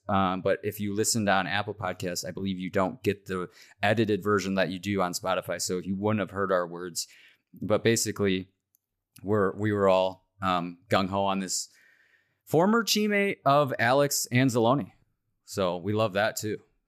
but if you listened on Apple Podcasts, I believe you don't get the edited version that you do on Spotify. So if you wouldn't have heard our words, but basically, we we were all um, gung ho on this. Former teammate of Alex Anzalone, so we love that too.